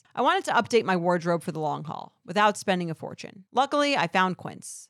I wanted to update my wardrobe for the long haul. Without spending a fortune. Luckily, I found Quince.